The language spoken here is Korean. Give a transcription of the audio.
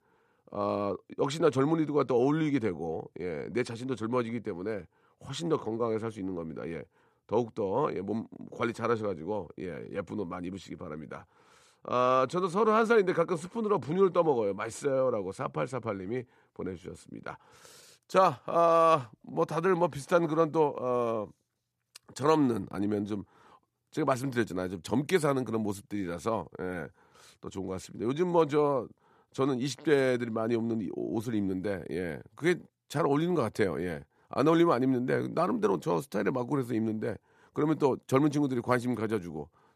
어, 역시나 젊은이들과또 어울리게 되고 예, 내 자신도 젊어지기 때문에 훨씬 더건강해게살수 있는 겁니다. 예. 더욱 더몸 예, 관리 잘 하셔가지고 예, 예쁜 옷 많이 입으시기 바랍니다. 아, 저도 서른 한 살인데 가끔 스푼으로 분유를 떠 먹어요. 맛있어요라고 사팔사팔님이 보내주셨습니다. 자, 아, 뭐 다들 뭐 비슷한 그런 또젊는 어, 아니면 좀 제가 말씀드렸잖아요, 좀 젊게 사는 그런 모습들이라서 예, 또 좋은 것 같습니다. 요즘 뭐저 저는 20대들이 많이 입는 옷을 입는데, 예, 그게 잘 어울리는 것 같아요. 예, 안 어울리면 안 입는데 나름대로 저 스타일에 맞고 그래서 입는데 그러면 또 젊은 친구들이 관심 가져주고,